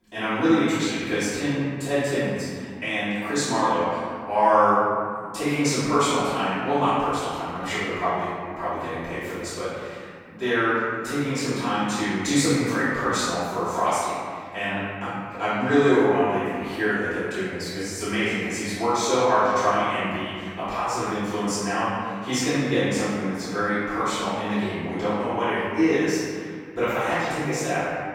and I'm really interested because Tin, Ted Timmons and Chris Marlowe are taking some personal time. Well, not personal time. I'm sure they're probably probably getting paid for this, but they're taking some time to do something very personal for Frosty. And I'm I'm really overwhelmed to even hear that they're doing this because it's amazing because he's worked so hard to try and be a positive influence, and now he's going to be getting something that's very personal in the game. We don't know what it is. But if I had to take a stab,